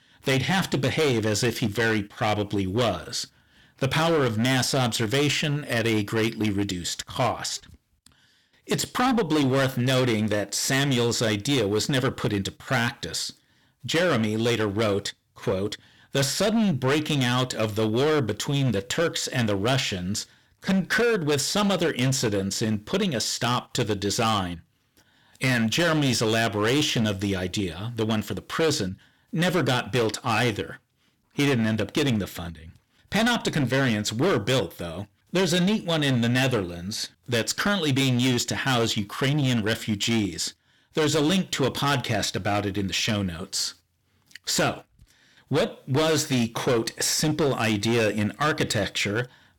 they'd have to behave as if he very probably was. The power of mass observation at a greatly reduced cost. It's probably worth noting that Samuel's idea was never put into practice. Jeremy later wrote quote, The sudden breaking out of the war between the Turks and the Russians concurred with some other incidents in putting a stop to the design. And Jeremy's elaboration of the idea, the one for the prison, never got built either. He didn't end up getting the funding panopticon variants were built though there's a neat one in the netherlands that's currently being used to house ukrainian refugees there's a link to a podcast about it in the show notes so what was the quote simple idea in architecture